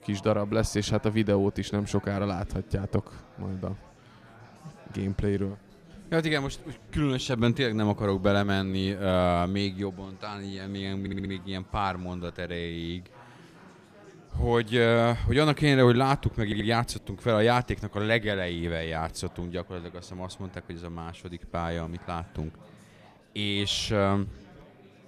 kis darab lesz, és hát a videót is nem sokára láthatjátok majd a gameplay Ja, hát igen, most, most különösebben tényleg nem akarok belemenni uh, még jobban, talán még, még ilyen pár mondat erejéig. Hogy uh, hogy annak jelenére, hogy láttuk, meg játszottunk fel, a játéknak a legelejével játszottunk, gyakorlatilag Aztán azt mondták, hogy ez a második pálya, amit láttunk. És uh,